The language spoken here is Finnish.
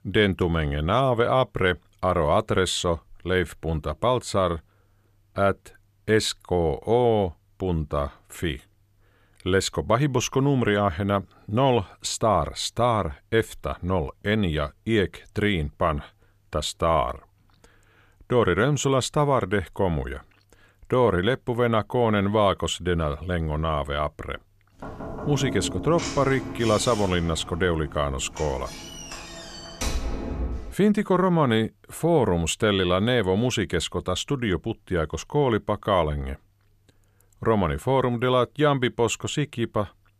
Dentumenge naave apre, aro adresso, leifpunta paltsar, at sko.fi. Lesko bahibusko numri 0 star star efta 0 enja iek triin pan ta star. Doori römsulas tavarde komuja. Doori leppuvena koonen vaakos dena lengo naave apre. Musikesko troppa rikkila Savonlinnasko deulikaanoskoola. Fintiko romani Forum stellilla Nevo musikeskota studio puttia skooli pakalenge. Romani Forum delat jambi posko sikipa